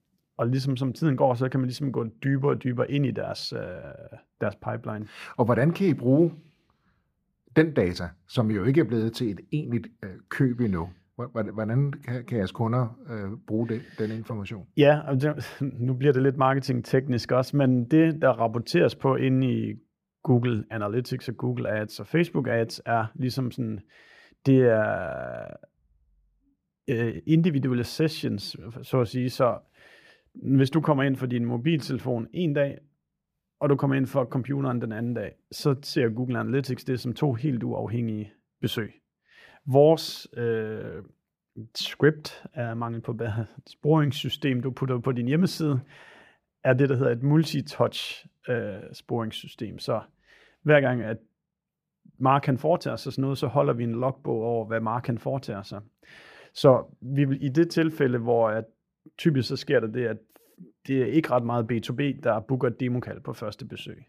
Og ligesom som tiden går, så kan man ligesom gå dybere og dybere ind i deres, uh, deres pipeline. Og hvordan kan I bruge den data, som jo ikke er blevet til et enligt uh, køb endnu. Hvordan, hvordan kan jeres kunder uh, bruge det, den information? Ja, yeah, nu bliver det lidt marketingteknisk også, men det, der rapporteres på inde i Google Analytics og Google Ads og Facebook Ads, er ligesom sådan, det er, uh, sessions, så at sige. Så hvis du kommer ind for din mobiltelefon en dag, og du kommer ind for computeren den anden dag, så ser Google Analytics det som to helt uafhængige besøg. Vores øh, script er mangel på b- sporingssystem, du putter på din hjemmeside, er det, der hedder et multitouch touch øh, sporingssystem. Så hver gang, at Mark kan foretage sig sådan noget, så holder vi en logbog over, hvad Mark kan foretage sig. Så vi vil, i det tilfælde, hvor at, typisk så sker der det, at det er ikke ret meget B2B, der booker et demokald på første besøg.